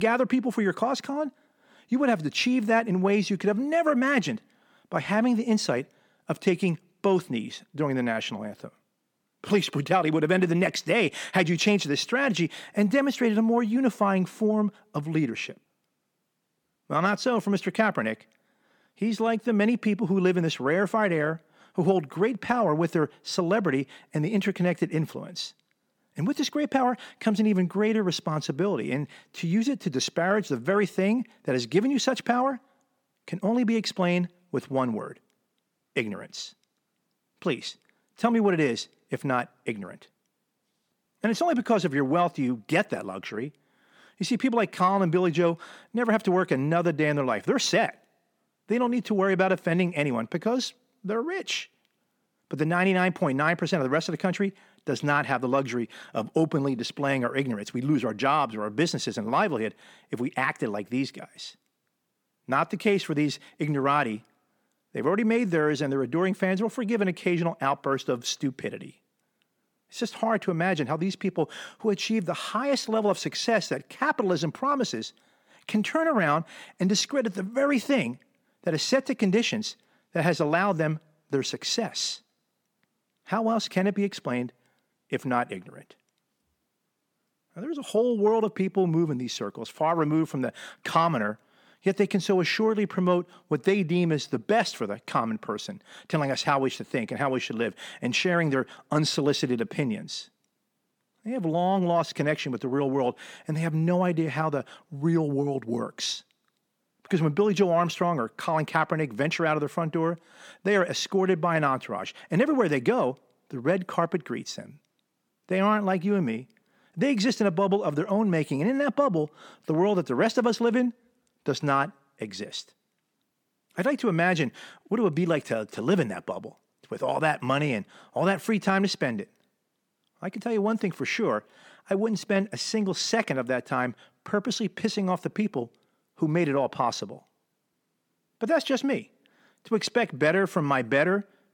gather people for your cause, Colin, you would have to achieve that in ways you could have never imagined by having the insight of taking both knees during the national anthem. Police brutality would have ended the next day had you changed this strategy and demonstrated a more unifying form of leadership. Well, not so for Mr. Kaepernick. He's like the many people who live in this rarefied air. Who hold great power with their celebrity and the interconnected influence. And with this great power comes an even greater responsibility. And to use it to disparage the very thing that has given you such power can only be explained with one word ignorance. Please tell me what it is, if not ignorant. And it's only because of your wealth you get that luxury. You see, people like Colin and Billy Joe never have to work another day in their life. They're set, they don't need to worry about offending anyone because they're rich but the 99.9% of the rest of the country does not have the luxury of openly displaying our ignorance we lose our jobs or our businesses and livelihood if we acted like these guys not the case for these ignorati they've already made theirs and their adoring fans will forgive an occasional outburst of stupidity it's just hard to imagine how these people who achieve the highest level of success that capitalism promises can turn around and discredit the very thing that has set the conditions that has allowed them their success. How else can it be explained, if not ignorant? There is a whole world of people move in these circles, far removed from the commoner. Yet they can so assuredly promote what they deem is the best for the common person, telling us how we should think and how we should live, and sharing their unsolicited opinions. They have long lost connection with the real world, and they have no idea how the real world works. Because when Billy Joe Armstrong or Colin Kaepernick venture out of their front door, they are escorted by an entourage, and everywhere they go, the red carpet greets them. They aren't like you and me. They exist in a bubble of their own making, and in that bubble, the world that the rest of us live in does not exist. I'd like to imagine what it would be like to, to live in that bubble with all that money and all that free time to spend it. I can tell you one thing for sure: I wouldn't spend a single second of that time purposely pissing off the people. Who made it all possible. But that's just me. To expect better from my better,